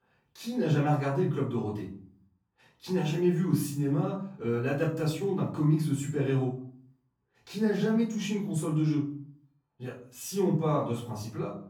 qui n'a jamais regardé le Club Dorothée Qui n'a jamais vu au cinéma euh, l'adaptation d'un comics de super-héros Qui n'a jamais touché une console de jeu C'est-à-dire, Si on part de ce principe-là,